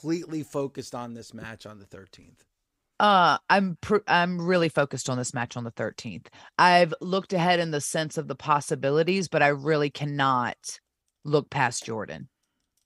focused on this match on the 13th uh i'm pr- i'm really focused on this match on the 13th i've looked ahead in the sense of the possibilities but i really cannot look past jordan